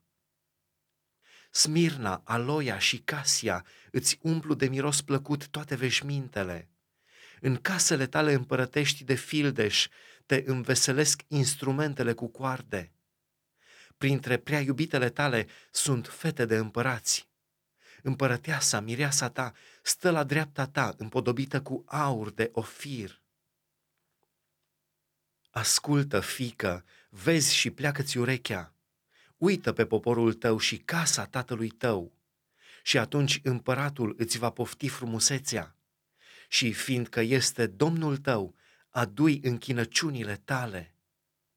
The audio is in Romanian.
Smirna, aloia și casia îți umplu de miros plăcut toate veșmintele. În casele tale împărătești de fildeș, te înveselesc instrumentele cu coarde. Printre prea iubitele tale sunt fete de împărați. Împărăteasa, mireasa ta, stă la dreapta ta, împodobită cu aur de ofir. Ascultă, fică, vezi și pleacă-ți urechea. Uită pe poporul tău și casa tatălui tău. Și atunci împăratul îți va pofti frumusețea. Și fiindcă este domnul tău, adui închinăciunile tale.